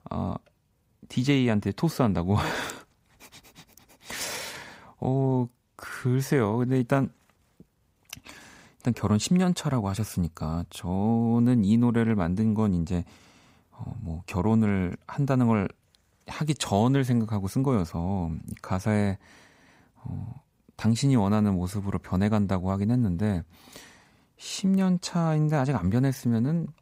어, D J 한테 토스한다고. 어, 글쎄요. 근데 일단 일단 결혼 10년 차라고 하셨으니까 저는 이 노래를 만든 건 이제 어뭐 결혼을 한다는 걸 하기 전을 생각하고 쓴 거여서 이 가사에 어 당신이 원하는 모습으로 변해간다고 하긴 했는데 10년 차인데 아직 안 변했으면은